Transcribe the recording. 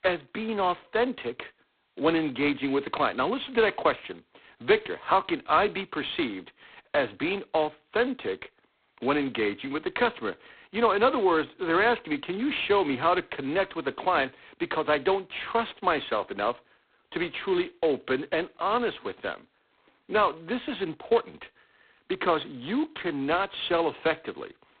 as being authentic when engaging with a client? Now listen to that question, Victor: How can I be perceived as being authentic? when engaging with the customer you know in other words they're asking me can you show me how to connect with a client because i don't trust myself enough to be truly open and honest with them now this is important because you cannot sell effectively